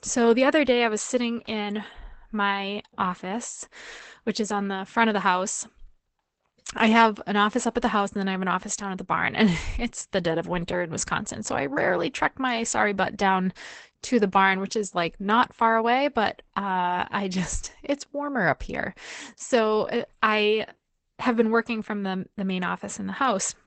So the other day, I was sitting in my office, which is on the front of the house. I have an office up at the house, and then I have an office down at the barn. And it's the dead of winter in Wisconsin, so I rarely trek my sorry butt down to the barn, which is like not far away, but uh, I just—it's warmer up here. So I. Have been working from the, the main office in the house,